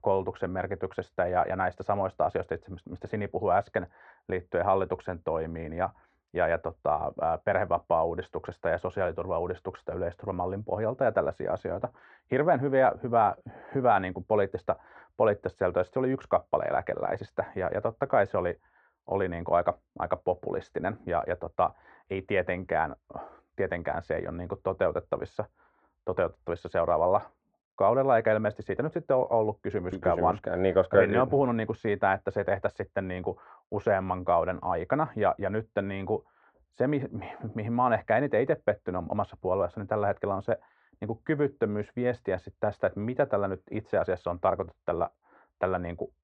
koulutuksen merkityksestä ja, ja, näistä samoista asioista, mistä Sini puhui äsken, liittyen hallituksen toimiin ja, ja, ja tota, perhevapaa ja sosiaaliturva-uudistuksesta yleisturvamallin pohjalta ja tällaisia asioita. Hirveän hyviä, hyvää, hyvää, hyvää niin kuin poliittista, poliittista sieltä. Se oli yksi kappale eläkeläisistä ja, ja totta kai se oli, oli niin kuin aika, aika, populistinen ja, ja tota, ei tietenkään Tietenkään se ei ole niin toteutettavissa, toteutettavissa seuraavalla kaudella, eikä ilmeisesti siitä nyt sitten ole ollut kysymyskään, kysymyskään. Vaan, Niin vaan. Niin, niin on puhunut niin kuin siitä, että se tehtäisiin niin useamman kauden aikana. Ja, ja nyt niin kuin se, mihin, mihin mä olen ehkä eniten itse pettynyt omassa puolueessa, niin tällä hetkellä on se niin kyvyttömyys viestiä tästä, että mitä tällä nyt itse asiassa on tarkoitettu tällä, tällä niin kuin